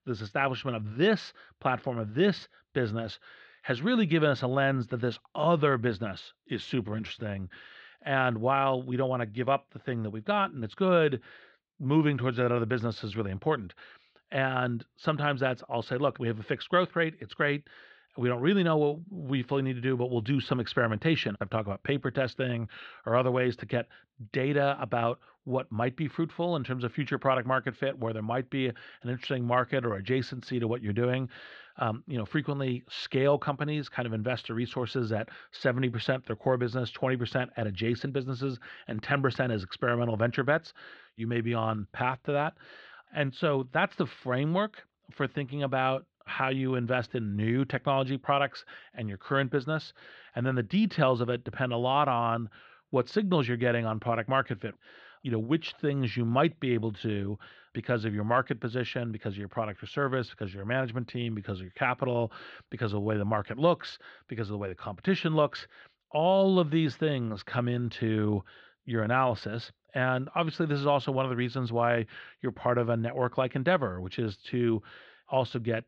This establishment of this platform, of this business, has really given us a lens that this other business is super interesting. And while we don't want to give up the thing that we've got and it's good, moving towards that other business is really important. And sometimes that's, I'll say, look, we have a fixed growth rate, it's great. We don't really know what we fully need to do, but we'll do some experimentation. I've talked about paper testing or other ways to get data about. What might be fruitful in terms of future product market fit, where there might be an interesting market or adjacency to what you're doing? Um, you know, frequently scale companies kind of invest their resources at seventy percent their core business, twenty percent at adjacent businesses, and ten percent as experimental venture bets. You may be on path to that, and so that's the framework for thinking about how you invest in new technology products and your current business. And then the details of it depend a lot on what signals you're getting on product market fit you know which things you might be able to because of your market position because of your product or service because of your management team because of your capital because of the way the market looks because of the way the competition looks all of these things come into your analysis and obviously this is also one of the reasons why you're part of a network like Endeavor which is to also get